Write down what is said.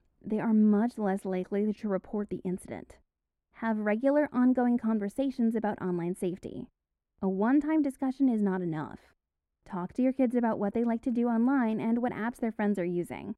they are much less likely to report the incident. Have regular, ongoing conversations about online safety. A one time discussion is not enough. Talk to your kids about what they like to do online and what apps their friends are using.